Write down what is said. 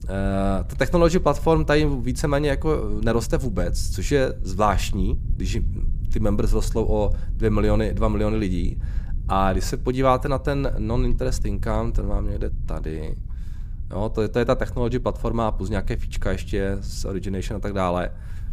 ta technology platform tady víceméně jako neroste vůbec, což je zvláštní, když ty members rostlou o 2 miliony, 2 miliony lidí. A když se podíváte na ten non-interest income, ten mám někde tady, jo, no, to, je, to je ta technology platforma plus nějaké fíčka ještě s origination a tak dále,